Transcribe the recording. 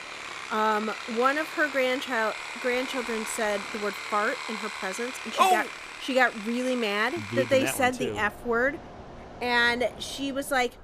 um, one of her grandchild grandchildren said the word fart in her presence and she oh! got she got really mad I'm that they that said the F word. And she was like,